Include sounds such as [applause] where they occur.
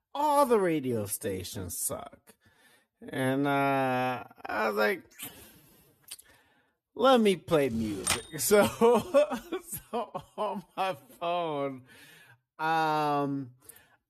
All the radio stations suck. And uh, I was like, let me play music. So, [laughs] so on my phone, um,